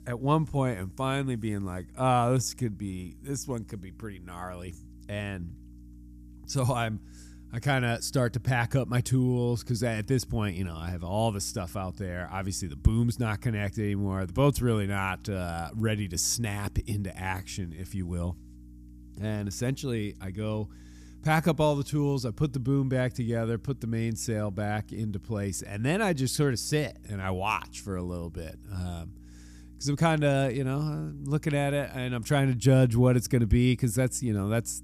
at one point and finally being like, oh, this could be, this one could be pretty gnarly. And so I'm, I kind of start to pack up my tools because at this point, you know, I have all the stuff out there. Obviously, the boom's not connected anymore. The boat's really not uh, ready to snap into action, if you will. And essentially, I go pack up all the tools i put the boom back together put the mainsail back into place and then i just sort of sit and i watch for a little bit because um, i'm kind of you know looking at it and i'm trying to judge what it's going to be because that's you know that's